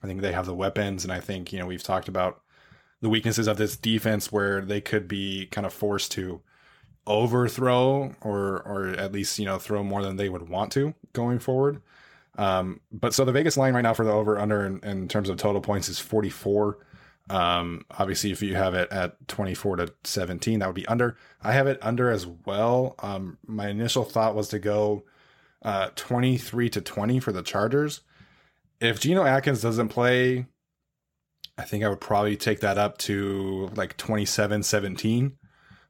I think they have the weapons, and I think, you know, we've talked about the weaknesses of this defense where they could be kind of forced to overthrow or or at least, you know, throw more than they would want to going forward. Um, but so the Vegas line right now for the over under in, in terms of total points is 44. Um obviously if you have it at 24 to 17 that would be under. I have it under as well. Um my initial thought was to go uh 23 to 20 for the Chargers. If Gino Atkins doesn't play, I think I would probably take that up to like 27 17.